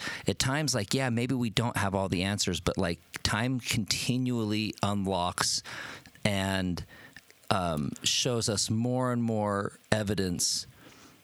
At times, like yeah, maybe we don't have all the answers, but like time continually unlocks and um, shows us more and more evidence